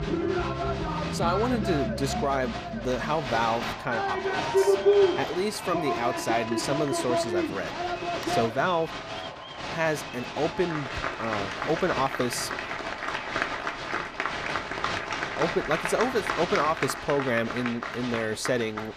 So I wanted to describe the how Valve kind of operates, at least from the outside and some of the sources I've read. So Valve has an open, uh, open office, open like it's an office, open office program in in their setting, uh,